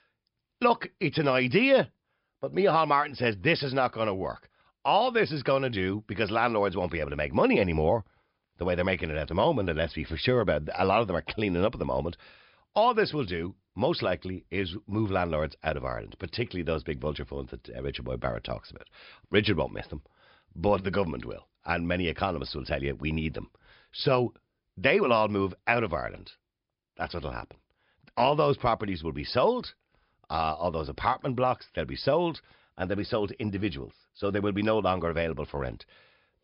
Look, it's an idea, but Mia Hall Martin says this is not gonna work. All this is gonna do, because landlords won't be able to make money anymore, the way they're making it at the moment, and let's be for sure about a lot of them are cleaning up at the moment. All this will do most likely is move landlords out of Ireland, particularly those big vulture funds that uh, Richard Boy Barrett talks about. Richard won't miss them, but the government will, and many economists will tell you we need them. So they will all move out of Ireland. That's what'll happen. All those properties will be sold, uh, all those apartment blocks they'll be sold and they'll be sold to individuals, so they will be no longer available for rent.